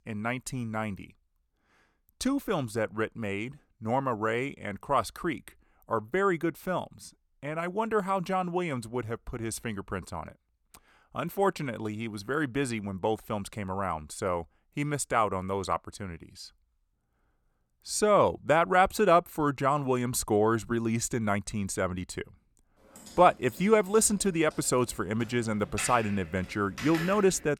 Two films that Ritt made, Norma Ray and Cross Creek, are very good films, and I wonder how John Williams would have put his fingerprints on it. Unfortunately, he was very busy when both films came around, so he missed out on those opportunities. So that wraps it up for John Williams' scores released in 1972. But if you have listened to the episodes for Images and the Poseidon Adventure, you'll notice that